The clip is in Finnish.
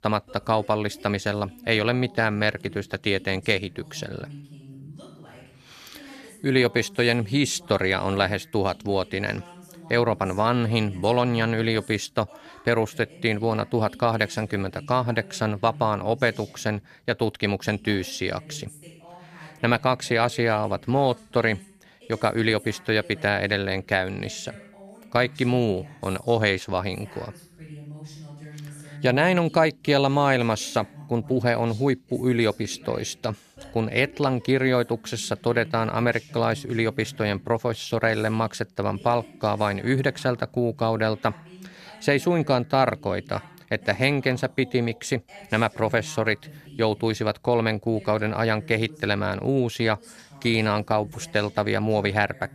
kaupallistamisella ei ole mitään merkitystä tieteen kehitykselle. Yliopistojen historia on lähes tuhatvuotinen. Euroopan vanhin Bolognan yliopisto perustettiin vuonna 1088 vapaan opetuksen ja tutkimuksen tyyssiaksi. Nämä kaksi asiaa ovat moottori, joka yliopistoja pitää edelleen käynnissä. Kaikki muu on oheisvahinkoa. Ja näin on kaikkialla maailmassa, kun puhe on huippuyliopistoista, kun Etlan kirjoituksessa todetaan amerikkalaisyliopistojen professoreille maksettavan palkkaa vain yhdeksältä kuukaudelta. Se ei suinkaan tarkoita, että henkensä pitimiksi nämä professorit joutuisivat kolmen kuukauden ajan kehittelemään uusia Kiinaan kaupusteltavia